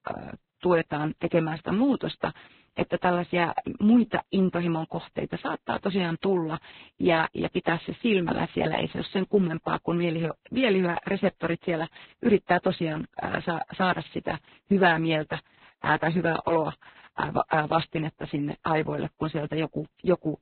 tuetaan tekemään sitä muutosta, että tällaisia muita intohimon kohteita saattaa tosiaan tulla ja, ja pitää se silmällä siellä. Ei se ole sen kummempaa, kun mielihy- mielihyväreseptorit reseptorit siellä yrittää tosiaan sa- saada sitä hyvää mieltä ää, tai hyvää oloa ää, vastinetta sinne aivoille, kun sieltä joku, joku